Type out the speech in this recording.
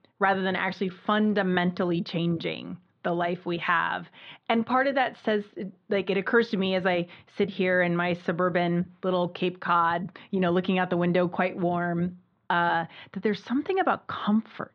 rather than actually fundamentally changing. The life we have. And part of that says, like, it occurs to me as I sit here in my suburban little Cape Cod, you know, looking out the window, quite warm, uh, that there's something about